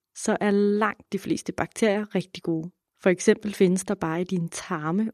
så er langt de fleste bakterier rigtig gode. For eksempel findes der bare i din tarme